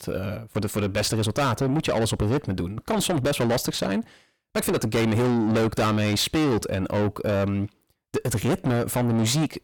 uh, voor, de, voor de beste resultaten, moet je alles op ritme doen. Dat kan soms best wel lastig zijn, maar ik vind dat de game heel leuk daarmee speelt en ook... Um, de, het ritme van de muziek